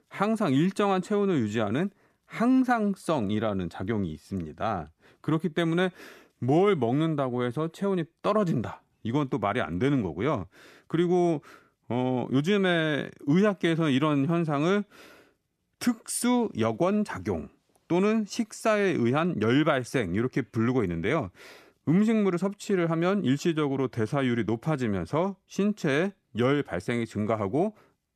항상 일정한 체온을 유지하는 항상성이라는 작용이 있습니다. 그렇기 때문에 뭘 먹는다고 해서 체온이 떨어진다. 이건 또 말이 안 되는 거고요. 그리고 어 요즘에 의학계에서 이런 현상을 특수 여원 작용 또는 식사에 의한 열 발생 이렇게 부르고 있는데요. 음식물을 섭취를 하면 일시적으로 대사율이 높아지면서 신체에 열 발생이 증가하고